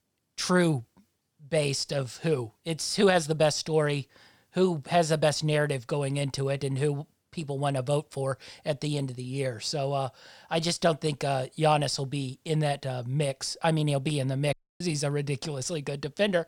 true based of who it's who has the best story, who has the best narrative going into it, and who people want to vote for at the end of the year. So uh, I just don't think uh, Giannis will be in that uh, mix. I mean, he'll be in the mix because he's a ridiculously good defender,